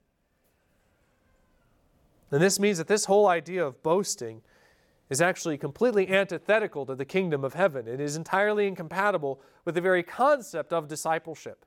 And this means that this whole idea of boasting is actually completely antithetical to the kingdom of heaven. It is entirely incompatible with the very concept of discipleship.